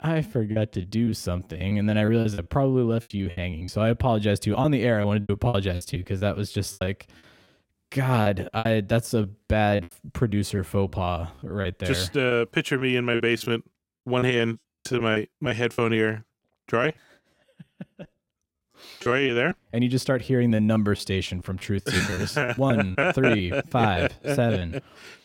i forgot to do something and then i realized i probably left you hanging so i apologized to you on the air i wanted to apologize to you because that was just like god i that's a bad producer faux pas right there just uh picture me in my basement one hand to my my headphone ear dry Troy, are you there? And you just start hearing the number station from Truth Seekers: one, three, five,